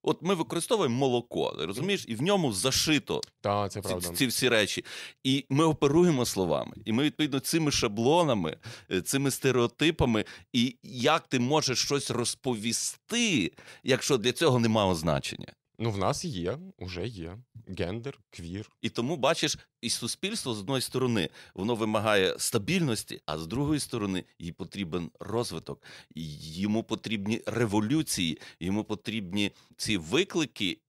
От ми використовуємо молоко, розумієш, і в ньому зашито Та, це ці, ці всі речі. І ми оперуємо словами. І ми відповідно цими шаблонами, цими стереотипами. І як ти можеш щось розповісти, якщо для цього немає значення? Ну, в нас є, вже є. Гендер, квір. І тому бачиш, і суспільство з одної сторони, воно вимагає стабільності, а з другої сторони, їй потрібен розвиток, і йому потрібні революції, йому потрібні ці виклики,